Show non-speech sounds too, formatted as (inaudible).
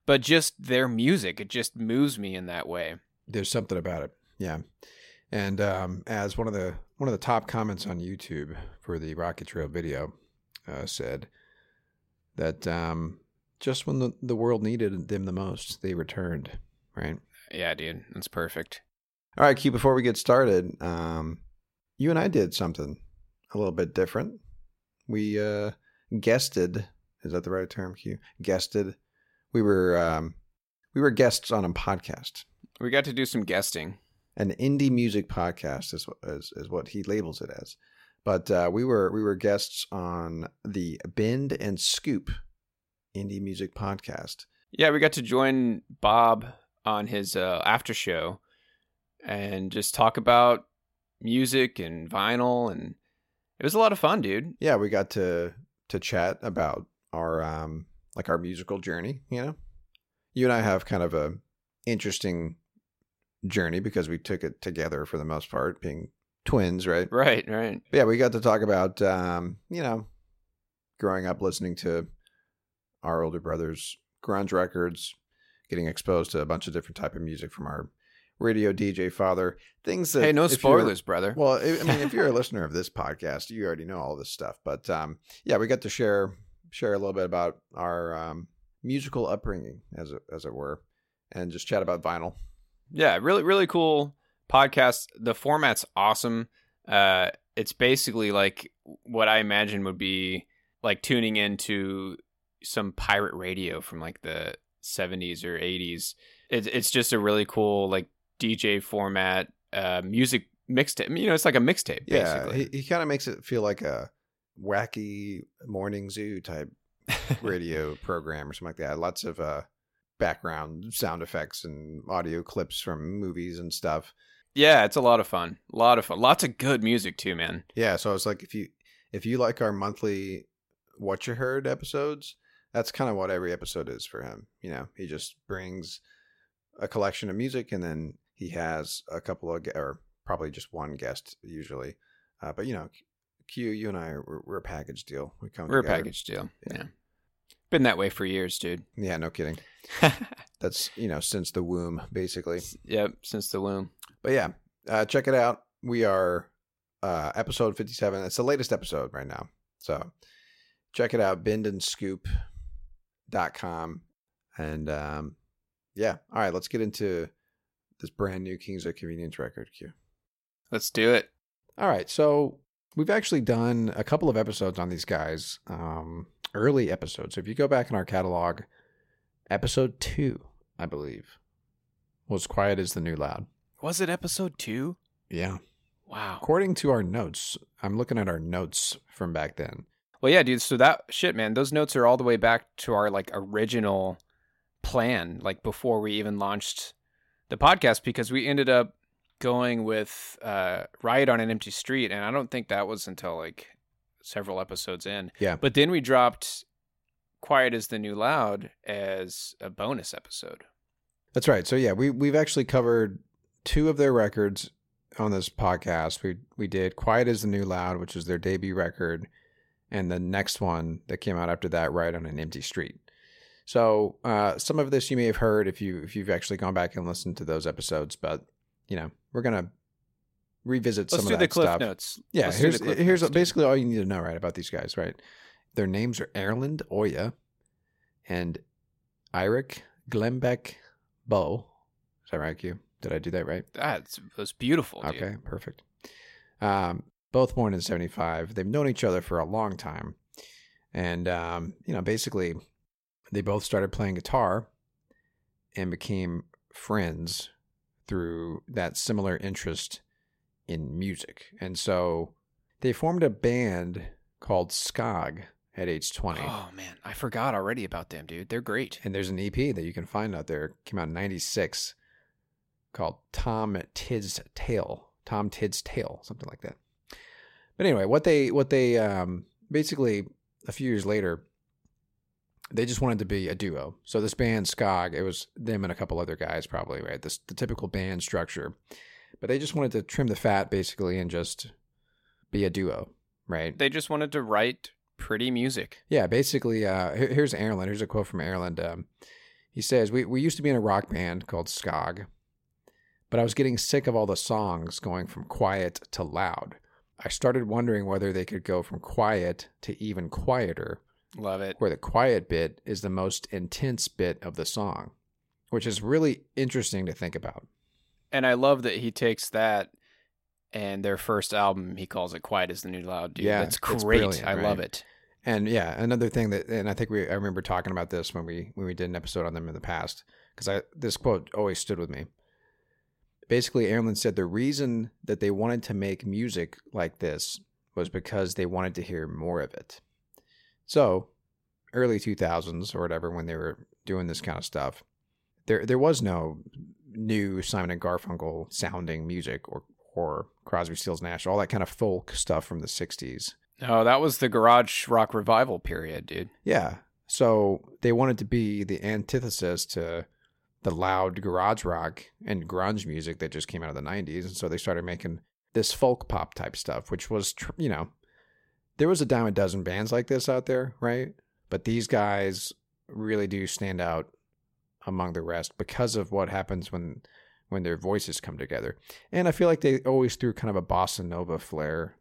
but just their music. It just moves me in that way. There's something about it. Yeah. And um, as one of the one of the top comments on YouTube for the Rocket Trail video uh, said that um, just when the, the world needed them the most, they returned. Right yeah dude. That's perfect. All right, Q before we get started, um, you and I did something a little bit different. We uh guested is that the right term, Q? Guested. We were um, we were guests on a podcast. We got to do some guesting. An indie music podcast is is, is what he labels it as. But uh, we were we were guests on the Bend and Scoop Indie Music Podcast. Yeah, we got to join Bob on his uh, after show and just talk about music and vinyl and it was a lot of fun, dude. Yeah, we got to to chat about our um like our musical journey, you know. You and I have kind of a interesting journey because we took it together for the most part being twins, right? Right, right. But yeah, we got to talk about um, you know, growing up listening to our older brothers' grunge records, getting exposed to a bunch of different type of music from our radio DJ father, things that Hey, no spoilers, brother. Well, I mean, (laughs) if you're a listener of this podcast, you already know all this stuff, but um, yeah, we got to share share a little bit about our um musical upbringing as it, as it were and just chat about vinyl yeah really really cool podcast the format's awesome uh it's basically like what i imagine would be like tuning into some pirate radio from like the 70s or 80s it's, it's just a really cool like dj format uh music mixtape you know it's like a mixtape yeah basically. he, he kind of makes it feel like a wacky morning zoo type radio (laughs) program or something like that lots of uh background sound effects and audio clips from movies and stuff yeah it's a lot of fun a lot of fun lots of good music too man yeah so i was like if you if you like our monthly what you heard episodes that's kind of what every episode is for him you know he just brings a collection of music and then he has a couple of or probably just one guest usually uh, but you know Q, you and I, we're a package deal. We're a package deal. We a package deal. Yeah. yeah. Been that way for years, dude. Yeah, no kidding. (laughs) That's, you know, since the womb, basically. Yep, since the womb. But yeah, uh, check it out. We are uh episode 57. It's the latest episode right now. So check it out. BendandScoop.com. And um yeah. All right, let's get into this brand new Kings of Convenience record, Q. Let's do it. All right. So. We've actually done a couple of episodes on these guys, um, early episodes. So if you go back in our catalog, episode two, I believe, was Quiet as the New Loud. Was it episode two? Yeah. Wow. According to our notes, I'm looking at our notes from back then. Well yeah, dude, so that shit, man, those notes are all the way back to our like original plan, like before we even launched the podcast, because we ended up going with uh riot on an empty street and I don't think that was until like several episodes in. Yeah. But then we dropped Quiet as the New Loud as a bonus episode. That's right. So yeah, we we've actually covered two of their records on this podcast. We we did Quiet as the New Loud, which was their debut record, and the next one that came out after that, Riot on an Empty Street. So uh some of this you may have heard if you if you've actually gone back and listened to those episodes, but you know, we're gonna revisit Let's some do of the that cliff stuff. notes. Yeah, Let's here's, here's notes basically notes. all you need to know, right, about these guys, right? Their names are Erland Oya and Eric Glenbeck Bo. Is that right, you? Did I do that right? That's was beautiful. Dude. Okay, perfect. Um, both born in seventy five, they've known each other for a long time, and um, you know, basically, they both started playing guitar and became friends. Through that similar interest in music. And so they formed a band called Skog at age 20. Oh man, I forgot already about them, dude. They're great. And there's an EP that you can find out there. Came out in 96 called Tom Tid's Tale. Tom Tid's Tale. Something like that. But anyway, what they what they um, basically a few years later, they just wanted to be a duo. So, this band, Skog, it was them and a couple other guys, probably, right? This, the typical band structure. But they just wanted to trim the fat, basically, and just be a duo, right? They just wanted to write pretty music. Yeah, basically. Uh, here's Erland. Here's a quote from Erland. Um, he says we, we used to be in a rock band called Skog, but I was getting sick of all the songs going from quiet to loud. I started wondering whether they could go from quiet to even quieter love it where the quiet bit is the most intense bit of the song which is really interesting to think about and i love that he takes that and their first album he calls it quiet is the new loud dude. yeah It's great it's i right? love it and yeah another thing that and i think we i remember talking about this when we when we did an episode on them in the past because i this quote always stood with me basically aaron said the reason that they wanted to make music like this was because they wanted to hear more of it so, early 2000s or whatever when they were doing this kind of stuff. There there was no new Simon and Garfunkel sounding music or, or Crosby Stills Nash all that kind of folk stuff from the 60s. No, oh, that was the garage rock revival period, dude. Yeah. So, they wanted to be the antithesis to the loud garage rock and grunge music that just came out of the 90s, and so they started making this folk pop type stuff, which was, you know, there was a dime a dozen bands like this out there right but these guys really do stand out among the rest because of what happens when when their voices come together and i feel like they always threw kind of a bossa nova flair